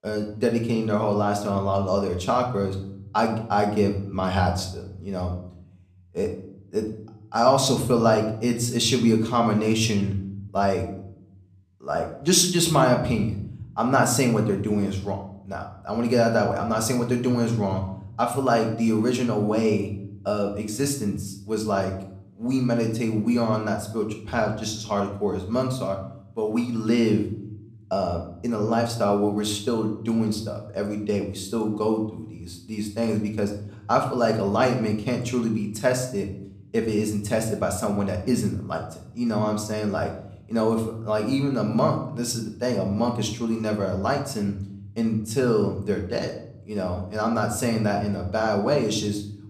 dedicating their whole lives to unlock all their chakras i, I give my hats to them you know it, it i also feel like it's it should be a combination like like this is just my opinion i'm not saying what they're doing is wrong now i want to get out that way i'm not saying what they're doing is wrong i feel like the original way of existence was like we meditate. We are on that spiritual path, just as hardcore as monks are. But we live uh, in a lifestyle where we're still doing stuff every day. We still go through these these things because I feel like enlightenment can't truly be tested if it isn't tested by someone that isn't enlightened. You know, what I'm saying like, you know, if like even a monk, this is the thing: a monk is truly never enlightened until they're dead. You know, and I'm not saying that in a bad way. It's just